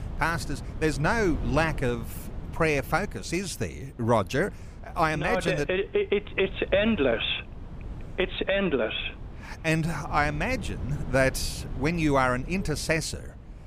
pastors. there's no lack of prayer focus, is there, roger? i imagine no, the, that. It, it, it, it's endless. It's endless, and I imagine that when you are an intercessor, uh,